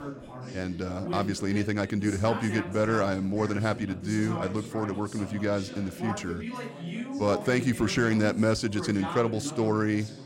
and uh, obviously, anything I can do to help you get better, I am more than happy to do. I look forward to working with you guys in the future. But thank you for sharing that message. It's an incredible story.